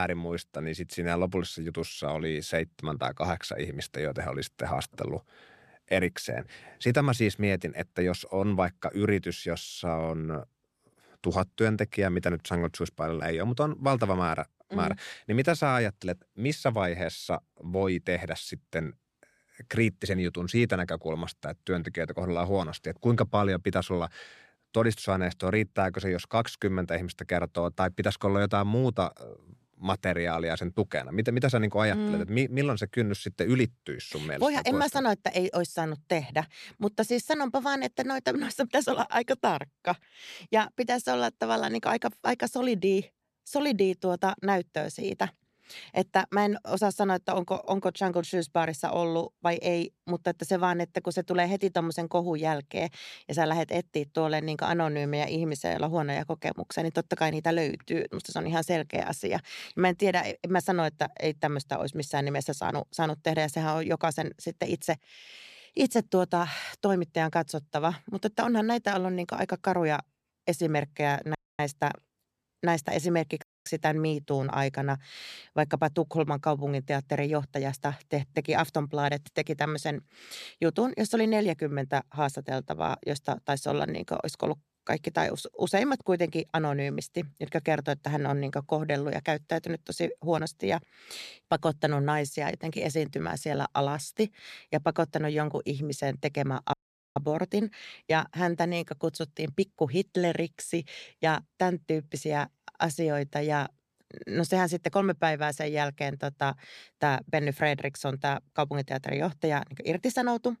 muista, niin sitten siinä lopullisessa jutussa oli seitsemän tai kahdeksan ihmistä, joita he olivat sitten erikseen. Sitä mä siis mietin, että jos on vaikka yritys, jossa on tuhat työntekijää, mitä nyt Sankalat ei ole, mutta on valtava määrä, määrä. Mm-hmm. niin mitä sä ajattelet, missä vaiheessa voi tehdä sitten kriittisen jutun siitä näkökulmasta, että työntekijöitä kohdellaan huonosti, että kuinka paljon pitäisi olla todistusaineistoa, riittääkö se, jos 20 ihmistä kertoo, tai pitäisikö olla jotain muuta, materiaalia ja sen tukena? Mitä, mitä sä niinku mm. ajattelet, että mi, milloin se kynnys sitten ylittyisi sun mielestä? Voihan en koosta? mä sano, että ei olisi saanut tehdä, mutta siis sanonpa vaan, että noita, noissa pitäisi olla aika tarkka ja pitäisi olla tavallaan niinku aika, aika solidi tuota näyttöä siitä. Että mä en osaa sanoa, että onko, onko Jungle Shoes Barissa ollut vai ei, mutta että se vaan, että kun se tulee heti tuommoisen kohun jälkeen ja sä lähdet etsiä tuolle niinku anonyymiä ihmisiä, joilla on huonoja kokemuksia, niin totta kai niitä löytyy. mutta se on ihan selkeä asia. Mä en tiedä, mä sanoin että ei tämmöistä olisi missään nimessä saanut, saanut tehdä ja sehän on jokaisen sitten itse, itse tuota, toimittajan katsottava. Mutta että onhan näitä ollut niinku aika karuja esimerkkejä näistä näistä esimerkiksi tämän miituun aikana, vaikkapa Tukholman kaupungin teatterin johtajasta te- teki teki Aftonbladet, teki tämmöisen jutun, jossa oli 40 haastateltavaa, josta taisi olla, niin kuin, ollut kaikki tai useimmat kuitenkin anonyymisti, jotka kertoi, että hän on niin kuin, kohdellut ja käyttäytynyt tosi huonosti ja pakottanut naisia jotenkin esiintymään siellä alasti ja pakottanut jonkun ihmisen tekemään abortin. Ja häntä niin kuin, kutsuttiin pikkuhitleriksi ja tämän tyyppisiä asioita ja No sehän sitten kolme päivää sen jälkeen tota, tämä Benny Fredriksson, tämä kaupungiteatterin johtaja, niin